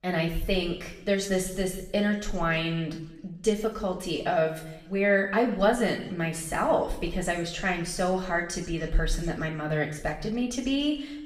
and I think there's this this intertwined difficulty of where I wasn't myself because I was trying so hard to be the person that my mother expected me to be,